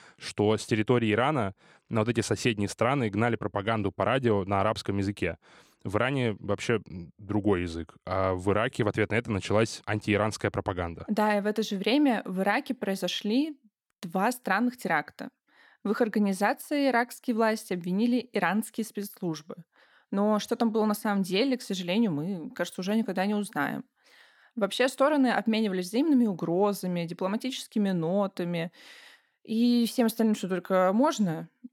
что с территории Ирана на вот эти соседние страны гнали пропаганду по радио на арабском языке. В Иране вообще другой язык. А в Ираке в ответ на это началась антииранская пропаганда. Да, и в это же время в Ираке произошли два странных теракта. В их организации иракские власти обвинили иранские спецслужбы. Но что там было на самом деле, к сожалению, мы, кажется, уже никогда не узнаем. Вообще стороны обменивались взаимными угрозами, дипломатическими нотами и всем остальным, что только можно.